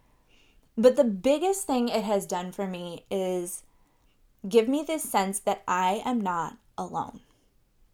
But the biggest thing it has done for me is give me this sense that I am not. Alone.